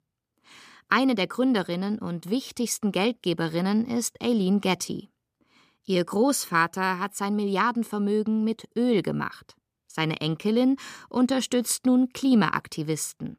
Eine der Gründerinnen und wichtigsten Geldgeberinnen ist Eileen Getty. Ihr Großvater hat sein Milliardenvermögen mit Öl gemacht. Seine Enkelin unterstützt nun Klimaaktivisten.